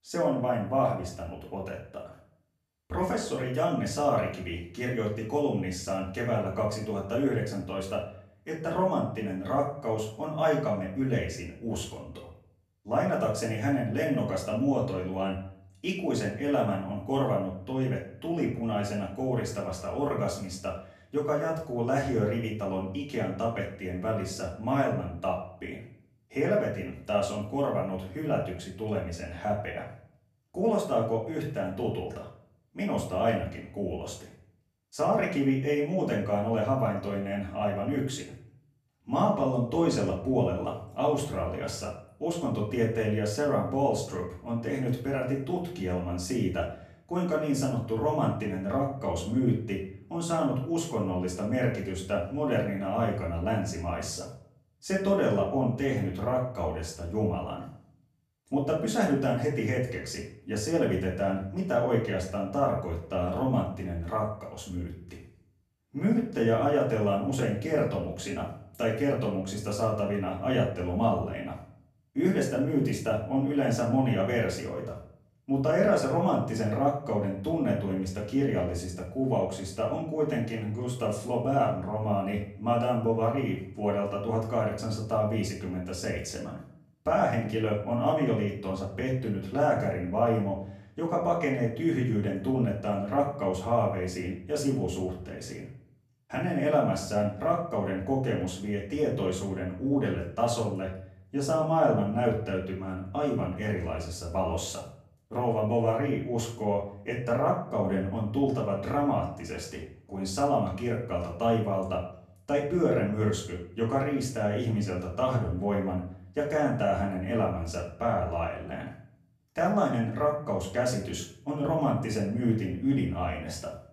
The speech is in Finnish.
se on vain vahvistanut otettaan. Professori Janne Saarikivi kirjoitti kolumnissaan keväällä 2019, että romanttinen rakkaus on aikamme yleisin uskonto. Lainatakseni hänen lennokasta muotoiluaan, ikuisen elämän on korvannut toive tulipunaisena kouristavasta orgasmista, joka jatkuu lähiörivitalon Ikean tapettien välissä maailmantappiin. tappiin. Helvetin taas on korvannut hylätyksi tulemisen häpeä. Kuulostaako yhtään tutulta? Minusta ainakin kuulosti. Saarikivi ei muutenkaan ole havaintoineen aivan yksin. Maapallon toisella puolella, Australiassa, uskontotieteilijä Sarah Ballstrup on tehnyt peräti tutkielman siitä, kuinka niin sanottu romanttinen rakkausmyytti on saanut uskonnollista merkitystä modernina aikana länsimaissa. Se todella on tehnyt rakkaudesta jumalan. Mutta pysähdytään heti hetkeksi ja selvitetään, mitä oikeastaan tarkoittaa romanttinen rakkausmyytti. Myyttejä ajatellaan usein kertomuksina tai kertomuksista saatavina ajattelumalleina. Yhdestä myytistä on yleensä monia versioita. Mutta eräs romanttisen rakkauden tunnetuimmista kirjallisista kuvauksista on kuitenkin Gustave Flaubertin romaani Madame Bovary vuodelta 1857. Päähenkilö on avioliittoonsa pettynyt lääkärin vaimo, joka pakenee tyhjyyden tunnettaan rakkaushaaveisiin ja sivusuhteisiin. Hänen elämässään rakkauden kokemus vie tietoisuuden uudelle tasolle ja saa maailman näyttäytymään aivan erilaisessa valossa. Rova Bovary uskoo, että rakkauden on tultava dramaattisesti kuin salama kirkkaalta taivaalta tai pyörremyrsky, joka riistää ihmiseltä tahdon voiman ja kääntää hänen elämänsä päälaelleen. Tällainen rakkauskäsitys on romanttisen myytin ydinainesta.